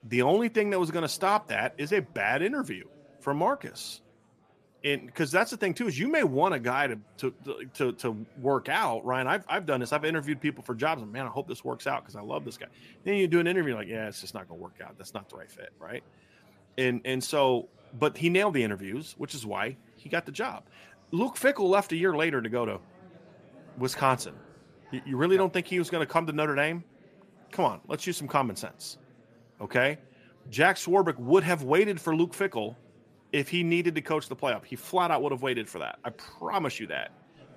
The only thing that was going to stop that is a bad interview from Marcus, and because that's the thing too is you may want a guy to to to to work out. Ryan, I've I've done this. I've interviewed people for jobs. Man, I hope this works out because I love this guy. Then you do an interview you're like, yeah, it's just not going to work out. That's not the right fit, right? And and so, but he nailed the interviews, which is why he got the job. Luke Fickle left a year later to go to. Wisconsin. You, you really yep. don't think he was going to come to Notre Dame? Come on, let's use some common sense. Okay. Jack Swarbrick would have waited for Luke Fickle if he needed to coach the playoff. He flat out would have waited for that. I promise you that.